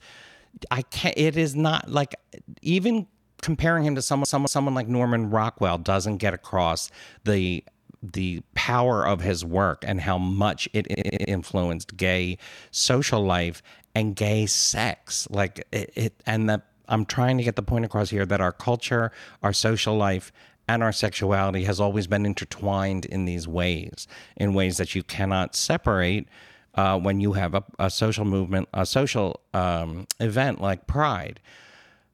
I can't, it is not like even comparing him to someone like norman rockwell doesn't get across the, the power of his work and how much it influenced gay social life and gay sex like it, it, and that i'm trying to get the point across here that our culture our social life and our sexuality has always been intertwined in these ways in ways that you cannot separate uh, when you have a, a social movement a social um, event like pride